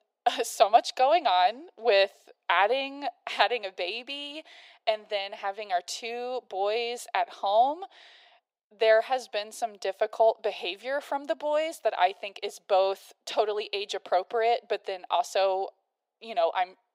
so much going on with adding having a baby and then having our two boys at home there has been some difficult behavior from the boys that i think is both totally age appropriate but then also you know i'm